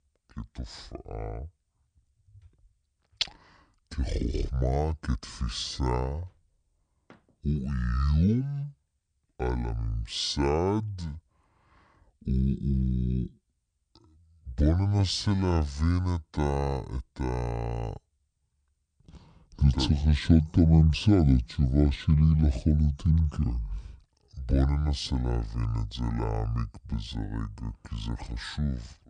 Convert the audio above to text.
כתופעה, כחוכמה, כתפיסה, הוא איום על הממסד? הוא... הוא... בואו ננסה להבין את ה... את ה... זה צריך אתה... לשאול את הממסד, התשובה שלי לחלוטין כן. בוא ננסה להבין את זה, להעמיק בזה רגע, כי זה